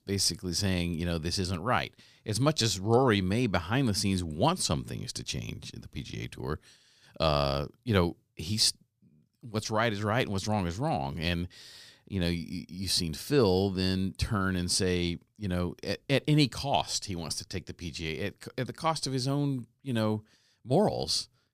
basically saying, you know, this isn't right. As much as Rory may behind the scenes want some things to change in the PGA Tour, uh, you know, he's what's right is right and what's wrong is wrong and. You know, you've you seen Phil then turn and say, you know, at, at any cost, he wants to take the PGA at, at the cost of his own, you know, morals.